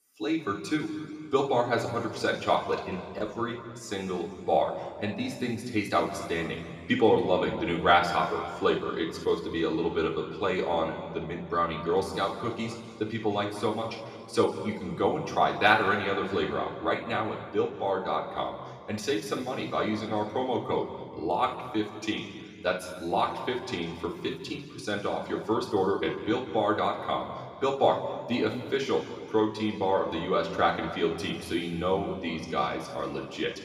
flavor too. Bilt Bar has 100% chocolate in every single bar, and these things taste outstanding. People are loving the new Grasshopper flavor. It's supposed to be a little bit of a play on the mint brownie Girl Scout cookies that people like so much. So you can go and try that or any other flavor out right now at BuiltBar.com and save some money by using our promo code LOCKED15. That's LOCKED15 for 15% off your first order at BuiltBar.com. BuiltBar, the official. Pro team bar of the U.S. track and field team. So you know these guys are legit.